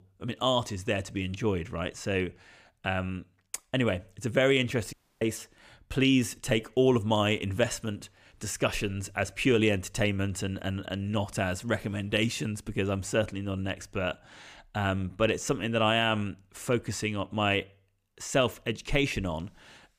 I mean, art is there to be enjoyed, right? So, um, anyway, it's a very interesting space. Please take all of my investment discussions as purely entertainment and, and, and not as recommendations because I'm certainly not an expert. Um, but it's something that I am focusing on my self education on.